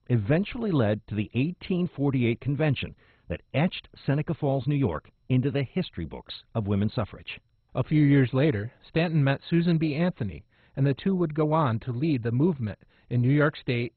eventually led to the eighteen forty eight convention that etched seneca falls new york into the history books of women's suffrage a few years later stanton met susan b anthony and the two would go on to lead the movement in new york state